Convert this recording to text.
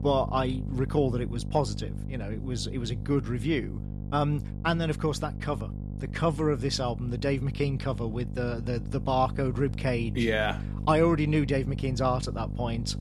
but I recall that it was positive. You know, it was it was a good review. Um, and then, of course, that cover—the cover of this album, the Dave McKean cover with the the, the barcode ribcage. Yeah, I already knew Dave McKean's art at that point,